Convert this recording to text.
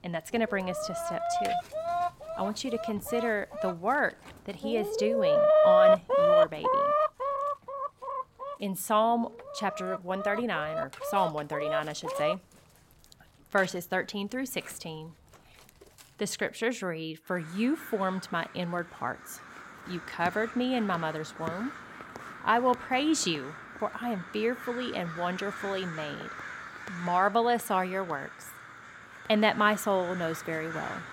And that's going to bring us to step two. I want you to consider the work that He is doing on your baby. In Psalm chapter 139, or Psalm 139, I should say, verses 13 through 16, the scriptures read For you formed my inward parts. You covered me in my mother's womb. I will praise you, for I am fearfully and wonderfully made. Marvelous are your works, and that my soul knows very well.